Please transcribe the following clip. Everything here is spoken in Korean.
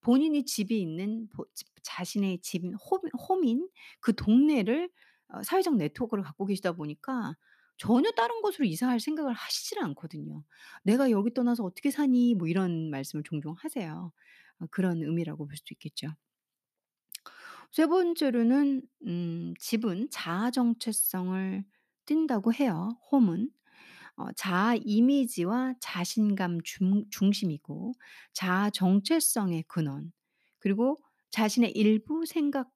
본인이 집이 있는 보, 집, 자신의 집홈 홈인 그 동네를 어, 사회적 네트워크를 갖고 계시다 보니까 전혀 다른 곳으로 이사할 생각을 하시질 않거든요. 내가 여기 떠나서 어떻게 사니? 뭐 이런 말씀을 종종 하세요. 어, 그런 의미라고 볼 수도 있겠죠. 세 번째로는 음, 집은 자아 정체성을 띈다고 해요. 홈은 어, 자아 이미지와 자신감 중심이고 자아 정체성의 근원, 그리고 자신의 일부